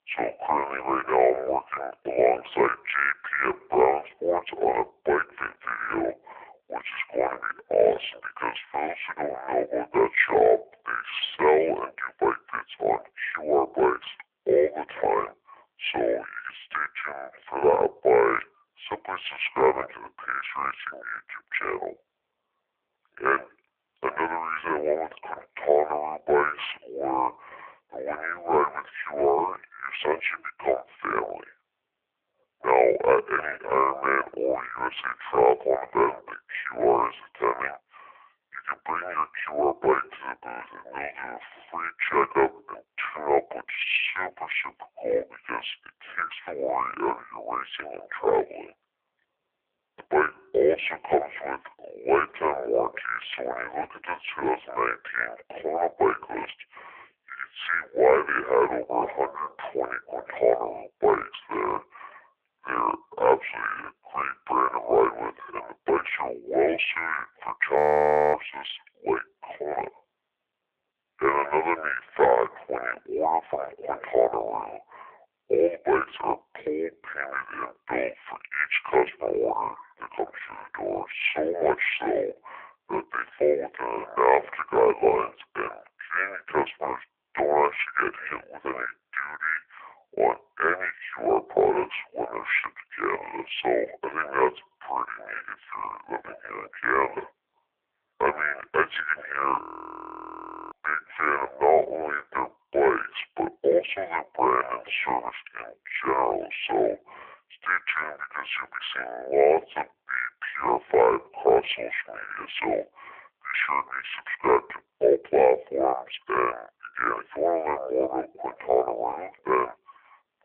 So, currently, right now, I'm working alongside JP at Brown Sports on a bike fit video, which is going to be awesome because for those who don't know about that shop, they sell and do bike fits on QR bikes all the time. So, you can stay tuned for that by simply subscribing to the Pace Racing YouTube channel. And another reason I went with Quintana Roo bikes were that when you ride with QR, you essentially become family. Now, at any Ironman or USA Triathlon event that QR is attending, you can bring your QR bike to the booth and they'll do a free checkup and tune up, which is super, super cool because it takes the worry out of your racing and traveling. The bike also comes with lifetime warranties. So, when you look at the 2019 Kona bike list, you can see why they had over 120 Quintana Roo bikes there. They're absolutely a great brand to ride with, and the bikes are well suited for challenging courses like Kona. And another neat fact when you order from Quintana Roo, all the bikes are pulled, painted, and built for each customer order that comes through the door, so much so that they fall within the NAFTA guidelines. And Canadian customers don't actually get hit with any duty on any QR products when they're shipped to Canada. So I think that's pretty neat if you're living here in Canada. I mean, as you can hear, big fan of not only their bikes, but also their brand and service in general. So stay tuned because you'll be seeing lots of the PR5 across social media. So be sure to be subscribed to all platforms. And again, if you want to learn more about Quintana Roo, then